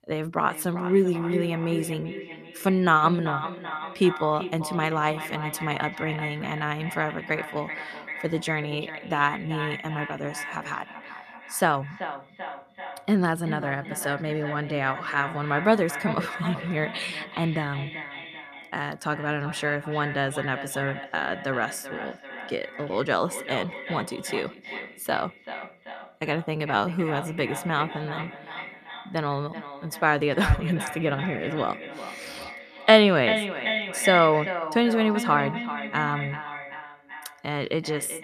they've brought some really really amazing, phenomenal people into my life and into my upbringing, and I am forever grateful. For the journey that me and my brothers have had, so, and that's another episode. Maybe one day I'll have one of my brothers come up on here and um, uh, talk about it. I'm sure if one does an episode, uh, the rest will get a little jealous and want to too. So I gotta think about who has the biggest mouth, and then then I'll inspire the other ones to get on here as well. Anyways, so 2020 was hard. Um and it just